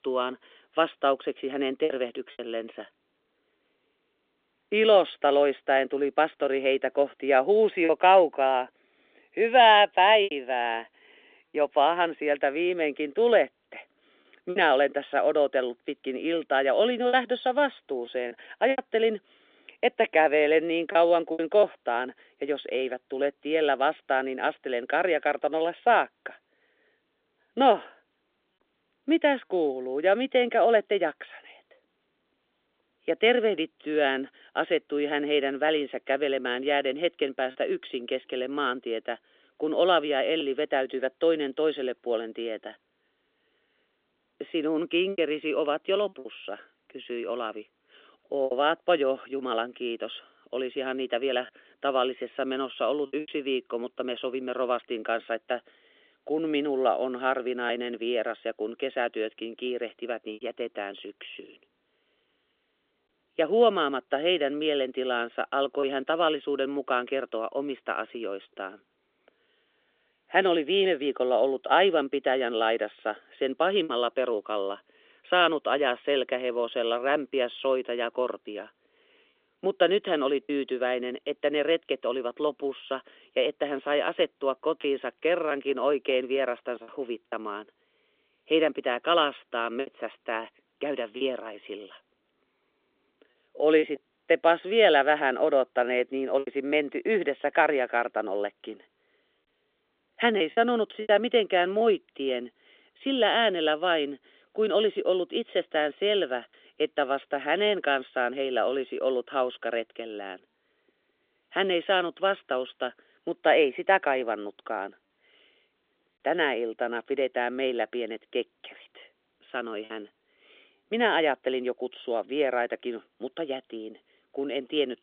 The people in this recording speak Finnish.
vastaukseksi hänen tervehdyksellensä. Ilosta loistaen tuli pastori heitä kohti ja huusi jo kaukaa. Hyvää päivää! Jopahan sieltä viimeinkin tulet. Minä olen tässä odotellut pitkin iltaa ja olin jo lähdössä vastuuseen. Ajattelin, että kävelen niin kauan kuin kohtaan ja jos eivät tule tiellä vastaan, niin astelen karjakartanolla saakka. No, mitäs kuuluu ja mitenkä olette jaksaneet? Ja tervehdittyään asettui hän heidän välinsä kävelemään jääden hetken päästä yksin keskelle maantietä, kun Olavia ja Elli vetäytyivät toinen toiselle puolen tietä sinun kinkerisi ovat jo lopussa, kysyi Olavi. Ovatpa jo, Jumalan kiitos. Olisihan niitä vielä tavallisessa menossa ollut yksi viikko, mutta me sovimme Rovastin kanssa, että kun minulla on harvinainen vieras ja kun kesätyötkin kiirehtivät, niin jätetään syksyyn. Ja huomaamatta heidän mielentilaansa alkoi hän tavallisuuden mukaan kertoa omista asioistaan. Hän oli viime viikolla ollut aivan pitäjän laidassa, sen pahimmalla perukalla, saanut ajaa selkähevosella rämpiä soita ja korpia. Mutta nyt hän oli tyytyväinen, että ne retket olivat lopussa ja että hän sai asettua kotiinsa kerrankin oikein vierastansa huvittamaan. Heidän pitää kalastaa, metsästää, käydä vieraisilla. Olisittepas vielä vähän odottaneet, niin olisi menty yhdessä karjakartanollekin. Hän ei sanonut sitä mitenkään moittien, sillä äänellä vain, kuin olisi ollut itsestään selvä, että vasta hänen kanssaan heillä olisi ollut hauska retkellään. Hän ei saanut vastausta, mutta ei sitä kaivannutkaan. Tänä iltana pidetään meillä pienet kekkerit, sanoi hän. Minä ajattelin jo kutsua vieraitakin, mutta jätiin, kun en tiennyt